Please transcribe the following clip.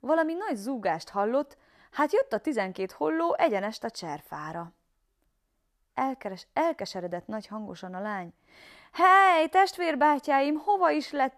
valami nagy zúgást hallott, hát jött a tizenkét holló egyenest a cserfára. Elkeres, elkeseredett nagy hangosan a lány. – Hely, testvérbátyáim, hova is